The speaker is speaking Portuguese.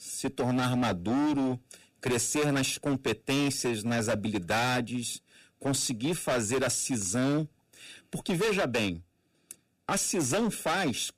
se tornar maduro, crescer nas competências, nas habilidades, conseguir fazer a cisão. Porque, veja bem, a cisão faz